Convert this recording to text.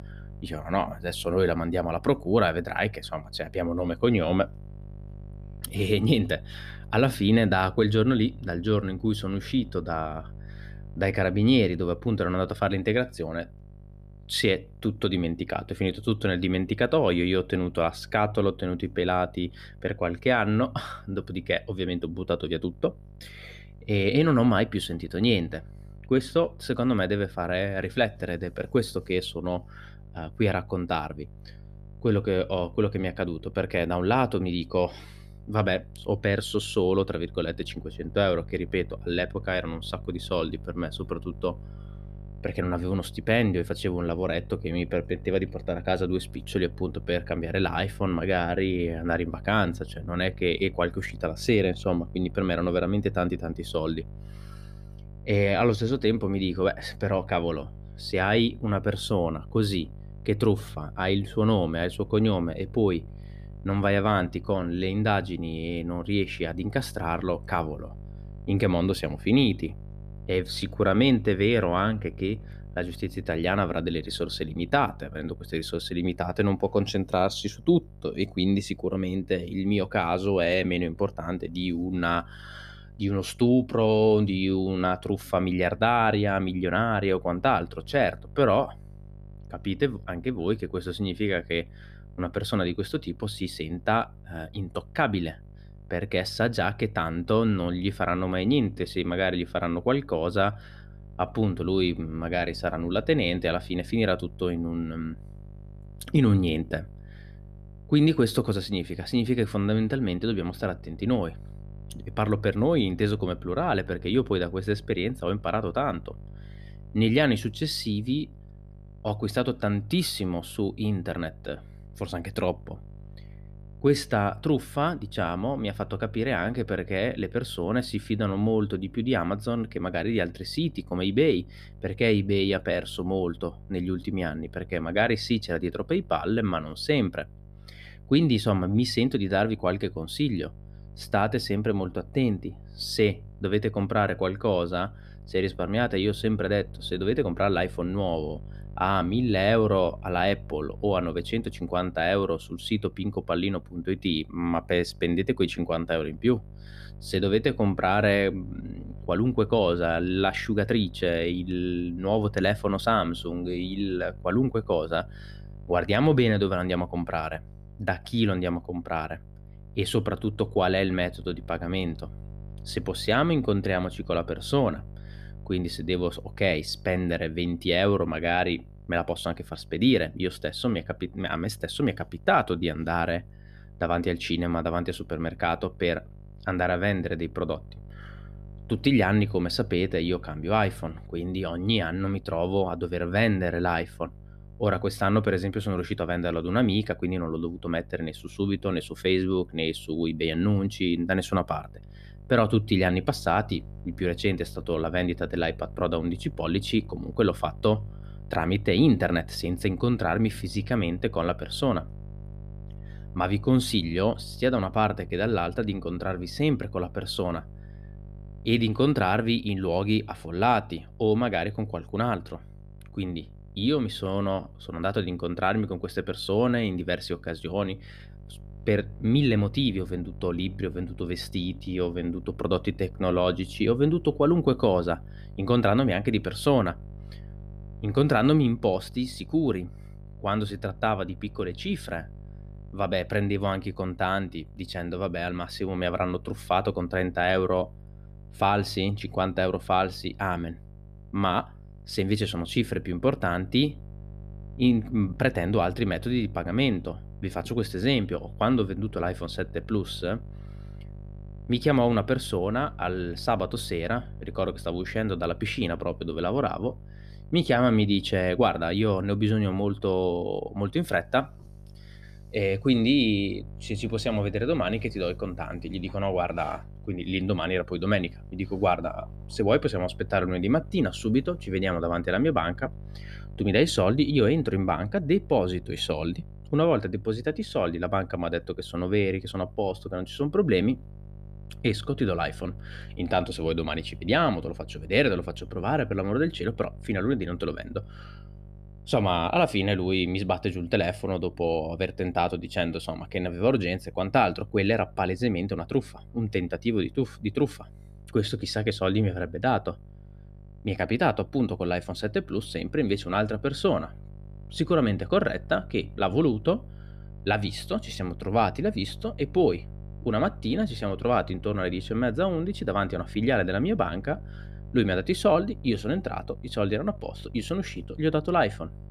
dicono no, adesso noi la mandiamo alla procura e vedrai che insomma abbiamo nome e cognome e niente, alla fine da quel giorno lì, dal giorno in cui sono uscito da, dai carabinieri dove appunto erano andato a fare l'integrazione si è tutto dimenticato, è finito tutto nel dimenticatoio, io ho tenuto la scatola, ho tenuto i pelati per qualche anno, dopodiché ovviamente ho buttato via tutto e, e non ho mai più sentito niente. Questo secondo me deve fare riflettere ed è per questo che sono uh, qui a raccontarvi quello che, ho, quello che mi è accaduto, perché da un lato mi dico, vabbè ho perso solo tra virgolette 500 euro, che ripeto all'epoca erano un sacco di soldi per me soprattutto, perché non avevo uno stipendio e facevo un lavoretto che mi permetteva di portare a casa due spiccioli appunto per cambiare l'iPhone, magari andare in vacanza, cioè non è che è qualche uscita la sera, insomma, quindi per me erano veramente tanti tanti soldi. E allo stesso tempo mi dico, beh, però cavolo, se hai una persona così che truffa, hai il suo nome, hai il suo cognome e poi non vai avanti con le indagini e non riesci ad incastrarlo, cavolo, in che mondo siamo finiti? È sicuramente vero anche che la giustizia italiana avrà delle risorse limitate, avendo queste risorse limitate non può concentrarsi su tutto e quindi sicuramente il mio caso è meno importante di, una, di uno stupro, di una truffa miliardaria, milionaria o quant'altro, certo, però capite anche voi che questo significa che una persona di questo tipo si senta eh, intoccabile. Perché sa già che tanto non gli faranno mai niente, se magari gli faranno qualcosa, appunto, lui magari sarà nulla tenente, alla fine finirà tutto in un, in un niente. Quindi, questo cosa significa? Significa che fondamentalmente dobbiamo stare attenti noi. E parlo per noi inteso come plurale, perché io poi da questa esperienza ho imparato tanto. Negli anni successivi ho acquistato tantissimo su internet, forse anche troppo. Questa truffa, diciamo, mi ha fatto capire anche perché le persone si fidano molto di più di Amazon che magari di altri siti come eBay, perché eBay ha perso molto negli ultimi anni, perché magari sì c'era dietro PayPal, ma non sempre. Quindi, insomma, mi sento di darvi qualche consiglio. State sempre molto attenti. Se dovete comprare qualcosa, se risparmiate, io ho sempre detto, se dovete comprare l'iPhone nuovo... A 1000 euro alla Apple o a 950 euro sul sito pincopallino.it, ma spendete quei 50 euro in più? Se dovete comprare qualunque cosa: l'asciugatrice, il nuovo telefono Samsung, il qualunque cosa. Guardiamo bene dove lo andiamo a comprare, da chi lo andiamo a comprare e soprattutto qual è il metodo di pagamento. Se possiamo, incontriamoci con la persona quindi se devo okay, spendere 20 euro magari me la posso anche far spedire io mi capi- a me stesso mi è capitato di andare davanti al cinema, davanti al supermercato per andare a vendere dei prodotti tutti gli anni come sapete io cambio iPhone quindi ogni anno mi trovo a dover vendere l'iPhone ora quest'anno per esempio sono riuscito a venderlo ad un'amica quindi non l'ho dovuto mettere né su Subito né su Facebook né su eBay Annunci da nessuna parte però tutti gli anni passati, il più recente è stato la vendita dell'iPad Pro da 11 pollici, comunque l'ho fatto tramite internet, senza incontrarmi fisicamente con la persona. Ma vi consiglio, sia da una parte che dall'altra, di incontrarvi sempre con la persona e di incontrarvi in luoghi affollati o magari con qualcun altro. Quindi io mi sono, sono andato ad incontrarmi con queste persone in diverse occasioni. Per mille motivi ho venduto libri, ho venduto vestiti, ho venduto prodotti tecnologici, ho venduto qualunque cosa, incontrandomi anche di persona, incontrandomi in posti sicuri. Quando si trattava di piccole cifre, vabbè, prendevo anche i contanti, dicendo vabbè, al massimo mi avranno truffato con 30 euro falsi, 50 euro falsi, amen. Ma se invece sono cifre più importanti, in, pretendo altri metodi di pagamento. Vi faccio questo esempio. Quando ho venduto l'iPhone 7 Plus mi chiamò una persona al sabato sera, ricordo che stavo uscendo dalla piscina proprio dove lavoravo. Mi chiama e mi dice "Guarda, io ne ho bisogno molto molto in fretta". E quindi se ci, ci possiamo vedere domani che ti do i contanti". Gli dico "No, guarda, quindi l'indomani era poi domenica". Gli dico "Guarda, se vuoi possiamo aspettare lunedì mattina, subito ci vediamo davanti alla mia banca, tu mi dai i soldi, io entro in banca, deposito i soldi. Una volta depositati i soldi, la banca mi ha detto che sono veri, che sono a posto, che non ci sono problemi. Esco, ti do l'iPhone. Intanto se vuoi domani ci vediamo, te lo faccio vedere, te lo faccio provare, per l'amor del cielo, però fino a lunedì non te lo vendo. Insomma, alla fine lui mi sbatte giù il telefono dopo aver tentato dicendo insomma, che ne aveva urgenza e quant'altro. Quella era palesemente una truffa, un tentativo di, tuff, di truffa. Questo chissà che soldi mi avrebbe dato. Mi è capitato appunto con l'iPhone 7 Plus sempre invece un'altra persona. Sicuramente corretta che l'ha voluto, l'ha visto. Ci siamo trovati, l'ha visto, e poi una mattina ci siamo trovati intorno alle 10 e mezza, 11 davanti a una filiale della mia banca. Lui mi ha dato i soldi. Io sono entrato, i soldi erano a posto. Io sono uscito, gli ho dato l'iPhone.